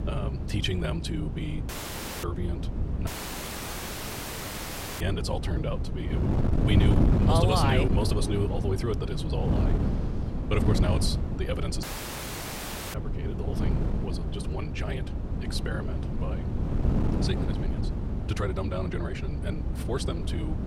um, teaching them to be subservient, not end, it's all turned out to be. It, we knew most a of us lie. knew most of us knew all the way through it that this was all a lie, but of course now it's. The evidence is fabricated. The whole thing was just one giant experiment by Satan and his minions to try to dumb down a generation and, and force them to